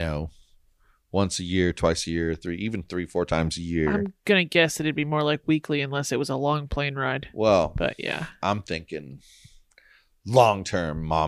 once a year, twice a year, three, even three, four times a year. I'm gonna guess it'd be more like weekly, unless it was a long plane ride. Well, but yeah, I'm thinking long term.